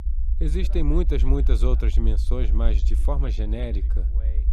Existem muitas, muitas outras dimensões, mas de forma genérica,